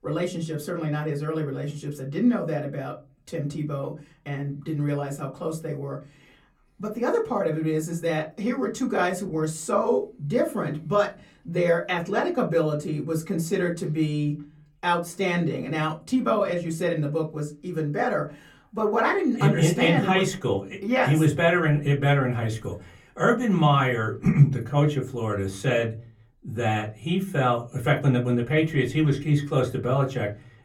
relationships. Certainly not his early relationships. I didn't know that about Tim Tebow and didn't realize how close they were. But the other part of it is, is that here were two guys who were so different, but their athletic ability was considered to be outstanding. Now Tebow, as you said in the book, was even better. But what I didn't understand in, in, in what, high school, yes. it, he was better in better in high school. Urban Meyer, the coach of Florida, said that he felt, in fact, when the, when the Patriots, he was he's close to Belichick,